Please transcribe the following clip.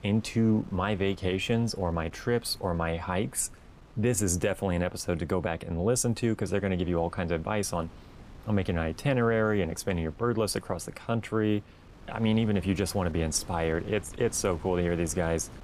into my vacations or my trips or my hikes. This is definitely an episode to go back and listen to because they're going to give you all kinds of advice on making an itinerary and expanding your bird list across the country. I mean, even if you just want to be inspired, it's it's so cool to hear these guys.